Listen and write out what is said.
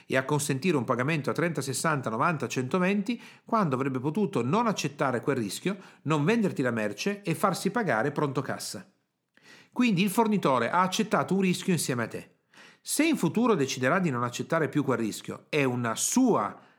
e a consentire un pagamento a 30, 60, 90, 120 quando avrebbe potuto non accettare quel rischio, non venderti la merce e farsi pagare pronto cassa. Quindi il fornitore ha accettato un rischio insieme a te. Se in futuro deciderà di non accettare più quel rischio, è una sua